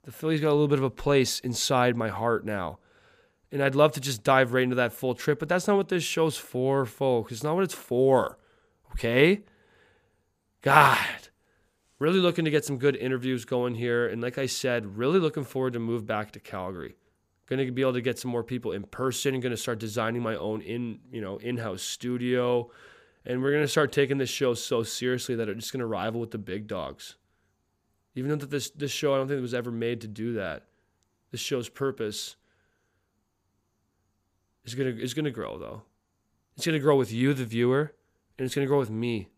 the Phillies got a little bit of a place inside my heart now. And I'd love to just dive right into that full trip, but that's not what this show's for, folks. It's not what it's for, okay? God. Really looking to get some good interviews going here. And like I said, really looking forward to move back to Calgary. Gonna be able to get some more people in person, gonna start designing my own in you know, in house studio. And we're gonna start taking this show so seriously that it's just gonna rival with the big dogs. Even though this this show I don't think it was ever made to do that, this show's purpose is gonna is gonna grow though. It's gonna grow with you, the viewer, and it's gonna grow with me,